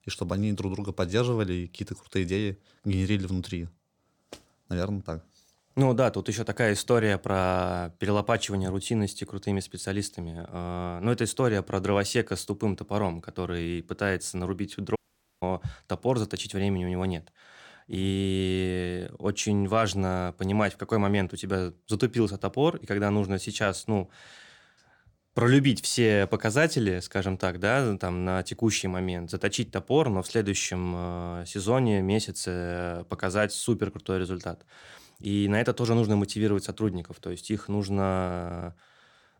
и чтобы они друг друга поддерживали и какие-то крутые идеи генерили внутри, наверное, так. Ну да, тут еще такая история про перелопачивание рутинности крутыми специалистами. Но это история про дровосека с тупым топором, который пытается нарубить дров, топор заточить времени у него нет. И очень важно понимать, в какой момент у тебя затупился топор, и когда нужно сейчас ну, пролюбить все показатели, скажем так, да, там на текущий момент, заточить топор, но в следующем сезоне, месяце показать супер крутой результат. И на это тоже нужно мотивировать сотрудников, то есть их нужно